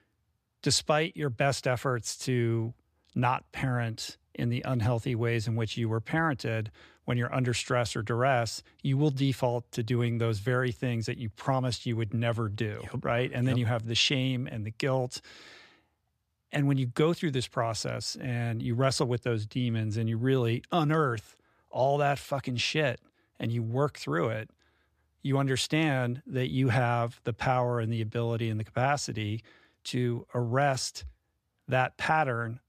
despite your best efforts to not parent in the unhealthy ways in which you were parented, when you're under stress or duress, you will default to doing those very things that you promised you would never do. Yep. Right. And yep. then you have the shame and the guilt. And when you go through this process and you wrestle with those demons and you really unearth all that fucking shit and you work through it, you understand that you have the power and the ability and the capacity to arrest that pattern